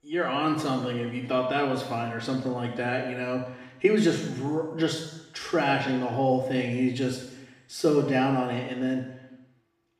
you're on something if you thought that was fine or something like that you know he was just just trashing the whole thing he's just so down on it and then